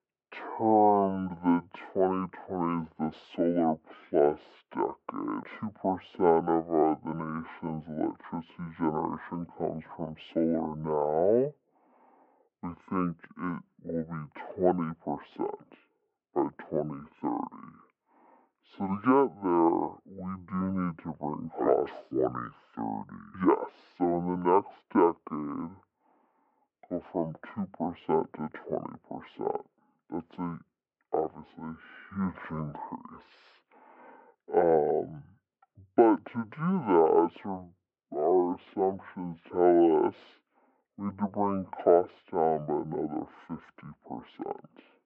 termed the 2020s the solar plus decade. 2% of our, the nation's electricity generation comes from solar now. We think it will be twenty percent by twenty thirty. So to get there, we do need to bring costs by twenty thirty. Yes. So in the next decade, go from two percent to twenty percent. That's a obviously a huge increase. Um, but to do that, sort of our assumptions tell us we need to bring costs down by another fifty percent.